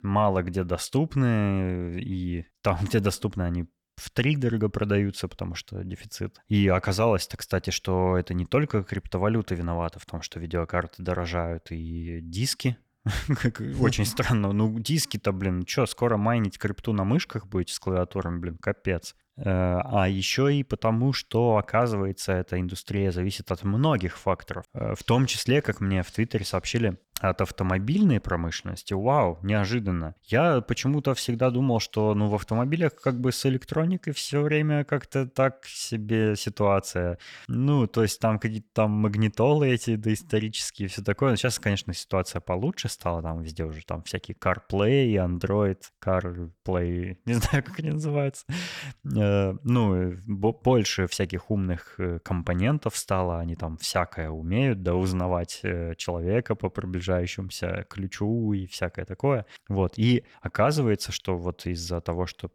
мало где доступны, и там где доступны они в три дорого продаются, потому что дефицит. И оказалось то кстати, что это не только криптовалюта виновата в том, что видеокарты дорожают и диски. Очень странно. Ну, диски-то, блин, что, скоро майнить крипту на мышках будете с клавиатурами, блин, капец. А еще и потому, что, оказывается, эта индустрия зависит от многих факторов. В том числе, как мне в Твиттере сообщили, от автомобильной промышленности. Вау, неожиданно. Я почему-то всегда думал, что ну в автомобилях как бы с электроникой все время как-то так себе ситуация. Ну, то есть там какие-то там магнитолы эти доисторические да, все такое. Но сейчас, конечно, ситуация получше стала, там везде уже там всякие CarPlay, Android CarPlay, не знаю, как они называются. Ну, больше всяких умных компонентов стало, они там всякое умеют, да узнавать человека по приближению ищущимся ключу и всякое такое вот и оказывается что вот из-за того что